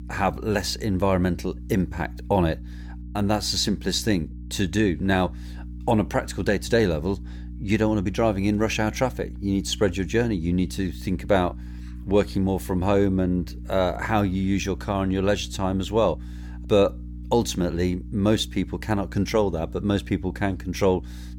have less environmental impact on it. And that's the simplest thing to do. Now, on a practical day to day level, you don't want to be driving in rush hour traffic. You need to spread your journey. You need to think about working more from home and uh, how you use your car and your leisure time as well. But ultimately most people cannot control that but most people can control